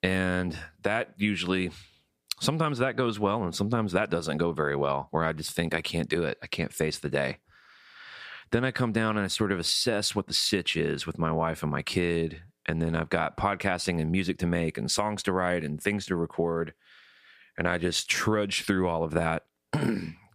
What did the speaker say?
and that usually. Sometimes that goes well, and sometimes that doesn't go very well, where I just think I can't do it. I can't face the day. Then I come down and I sort of assess what the sitch is with my wife and my kid. And then I've got podcasting and music to make, and songs to write, and things to record. And I just trudge through all of that,